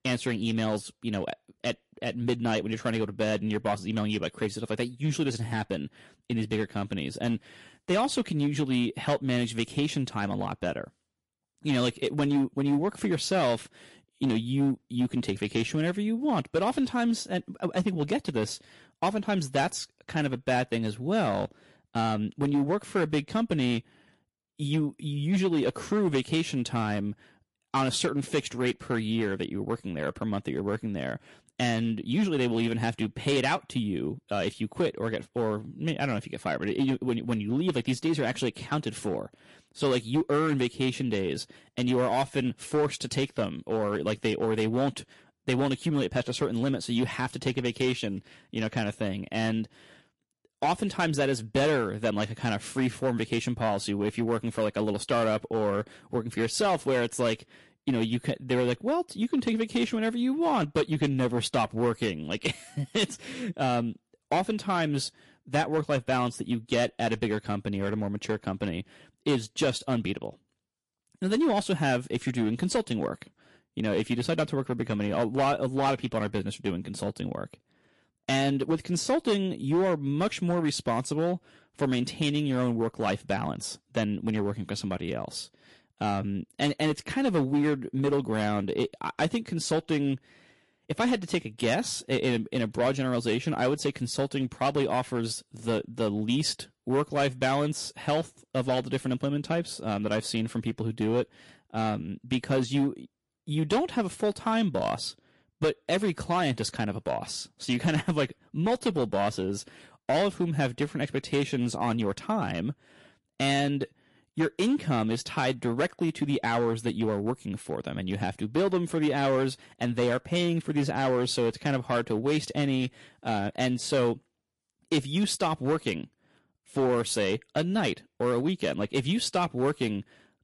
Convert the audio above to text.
answering emails. You know, at at midnight when you're trying to go to bed and your boss is emailing you about crazy stuff like that. Usually doesn't happen in these bigger companies, and they also can usually help manage vacation time a lot better. You know, like it, when you when you work for yourself, you know you you can take vacation whenever you want. But oftentimes, and I think we'll get to this, oftentimes that's kind of a bad thing as well. Um, when you work for a big company, you usually accrue vacation time on a certain fixed rate per year that you're working there, per month that you're working there, and usually they will even have to pay it out to you uh, if you quit or get or I don't know if you get fired, but when you, when you leave, like these days are actually accounted for, so like you earn vacation days and you are often forced to take them or like they or they won't they won't accumulate past a certain limit, so you have to take a vacation, you know, kind of thing, and oftentimes that is better than like a kind of free-form vacation policy if you're working for like a little startup or working for yourself where it's like you know you can, they're like well you can take a vacation whenever you want but you can never stop working like it's um, oftentimes that work-life balance that you get at a bigger company or at a more mature company is just unbeatable and then you also have if you're doing consulting work you know if you decide not to work for a big company a lot, a lot of people in our business are doing consulting work and with consulting, you are much more responsible for maintaining your own work life balance than when you're working for somebody else. Um, and, and it's kind of a weird middle ground. It, I think consulting, if I had to take a guess in a, in a broad generalization, I would say consulting probably offers the, the least work life balance health of all the different employment types um, that I've seen from people who do it um, because you you don't have a full time boss. But every client is kind of a boss, so you kind of have like multiple bosses, all of whom have different expectations on your time, and your income is tied directly to the hours that you are working for them, and you have to build them for the hours, and they are paying for these hours, so it's kind of hard to waste any. Uh, and so, if you stop working for say a night or a weekend, like if you stop working,